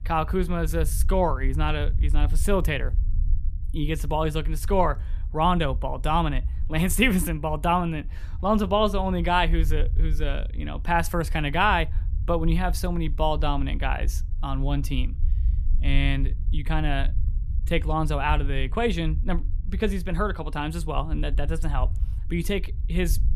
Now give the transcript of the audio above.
kyle kuzma is a scorer he's not a he's not a facilitator he gets the ball he's looking to score rondo ball dominant Lance Stevenson ball dominant. Lonzo Ball's the only guy who's a who's a you know pass first kind of guy. But when you have so many ball dominant guys on one team, and you kind of take Lonzo out of the equation because he's been hurt a couple times as well, and that, that doesn't help. But you take his